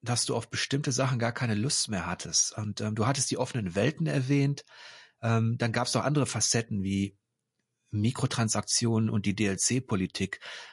dass du auf bestimmte Sachen gar keine Lust mehr hattest. Und ähm, du hattest die offenen Welten erwähnt. Ähm, dann gab es noch andere Facetten wie Mikrotransaktionen und die DLC-Politik.